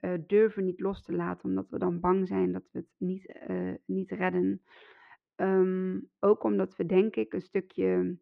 durven niet los te laten omdat we dan bang zijn dat we het niet uh, niet redden um, ook omdat we denk ik een stukje